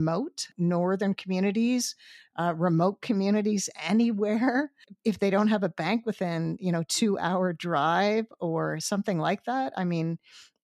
northern communities, uh, remote communities anywhere. If they don't have a bank within you know two hour drive or something like that, I mean,